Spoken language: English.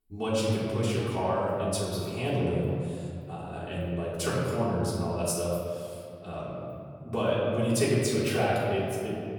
much you can push your car in terms of handling uh and like turning corners and all that stuff. Um but when you take it to a track it's it